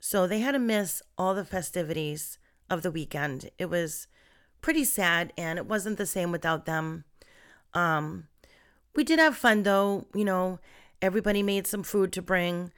So they had to miss all the festivities of the weekend. It was pretty sad and it wasn't the same without them. Um, we did have fun though. You know, everybody made some food to bring